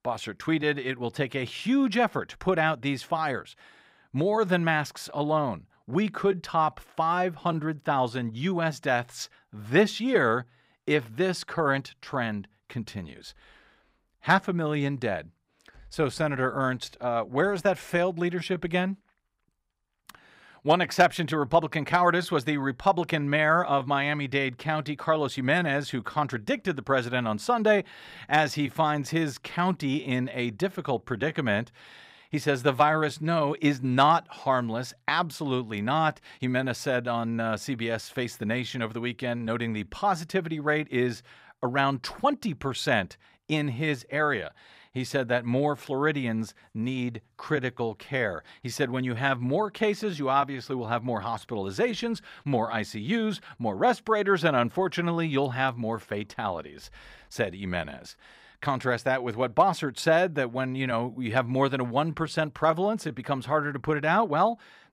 Bossert tweeted, it will take a huge effort to put out these fires. More than masks alone. We could top five hundred thousand U.S. deaths this year. If this current trend continues, half a million dead. So, Senator Ernst, uh, where is that failed leadership again? One exception to Republican cowardice was the Republican mayor of Miami Dade County, Carlos Jimenez, who contradicted the president on Sunday as he finds his county in a difficult predicament. He says the virus, no, is not harmless, absolutely not. Jimenez said on uh, CBS Face the Nation over the weekend, noting the positivity rate is around 20% in his area. He said that more Floridians need critical care. He said, when you have more cases, you obviously will have more hospitalizations, more ICUs, more respirators, and unfortunately, you'll have more fatalities, said Jimenez contrast that with what Bossert said that when you know you have more than a 1% prevalence it becomes harder to put it out well